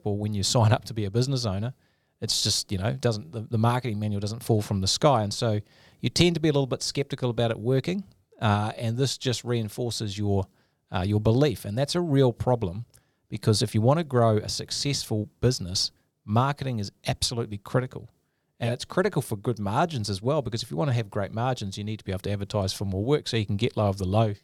or when you sign up to be a business owner it's just you know doesn't the, the marketing manual doesn't fall from the sky and so you tend to be a little bit skeptical about it working uh, and this just reinforces your uh, your belief and that's a real problem because if you want to grow a successful business marketing is absolutely critical and it's critical for good margins as well because if you want to have great margins you need to be able to advertise for more work so you can get low of the low